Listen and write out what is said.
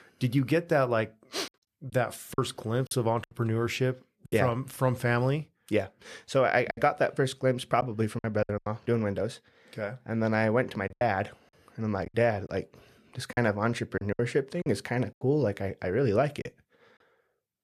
did you get that like that first glimpse of entrepreneurship yeah. from from family yeah, so I, I got that first glimpse probably from my brother in law doing windows. Okay, and then I went to my dad, and I'm like, "Dad, like, this kind of entrepreneurship thing is kind of cool. Like, I, I really like it.